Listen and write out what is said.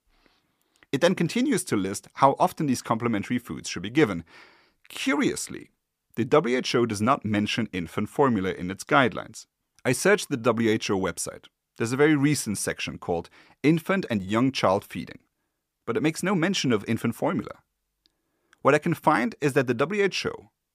It then continues to list how often these complementary foods should be given. Curiously, the WHO does not mention infant formula in its guidelines. I searched the WHO website. There's a very recent section called Infant and Young Child Feeding, but it makes no mention of infant formula. What I can find is that the WHO,